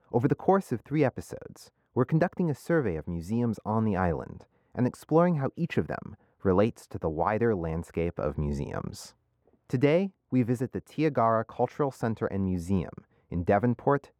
Over the course of three episodes, we're conducting a survey of museums on the island and exploring how each of them relates to the wider landscape of museums. Today, we visit the Tiagara Cultural Center and Museum in Devonport,